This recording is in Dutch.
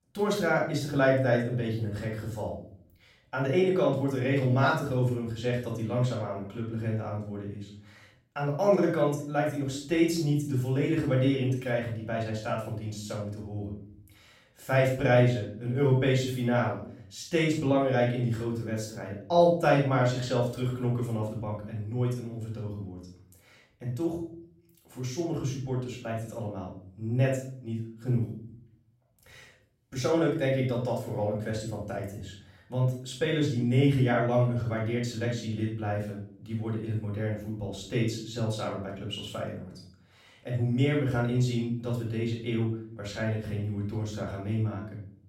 Torstra is tegelijkertijd een beetje een gek geval. Aan de ene kant wordt er regelmatig over hem gezegd dat hij langzaamaan een clublegende aan het worden is. Aan de andere kant lijkt hij nog steeds niet de volledige waardering te krijgen die bij zijn staat van dienst zou moeten horen. Vijf prijzen, een Europese finale. Steeds belangrijk in die grote wedstrijden. Altijd maar zichzelf terugknokken vanaf de bank en nooit een onvertogen woord. En toch, voor sommige supporters lijkt het allemaal net niet genoeg. Persoonlijk denk ik dat dat vooral een kwestie van tijd is, want spelers die negen jaar lang een gewaardeerd selectielid blijven, die worden in het moderne voetbal steeds zeldzamer bij clubs als Feyenoord. En hoe meer we gaan inzien dat we deze eeuw waarschijnlijk geen nieuwe Toornstra gaan meemaken,